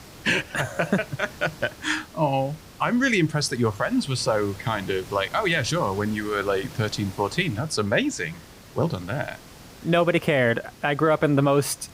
oh, I'm really impressed that your friends were so kind of like, oh yeah, sure when you were like 13 14. That's amazing. Well done there. Nobody cared. I grew up in the most